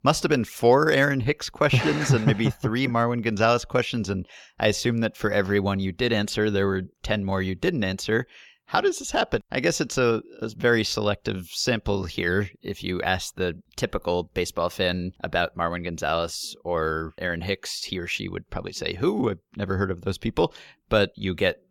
must have been four Aaron Hicks questions and maybe three Marwin Gonzalez questions. And I assume that for every one you did answer, there were 10 more you didn't answer. How does this happen? I guess it's a, a very selective sample here. If you ask the typical baseball fan about Marwin Gonzalez or Aaron Hicks, he or she would probably say, Who? I've never heard of those people. But you get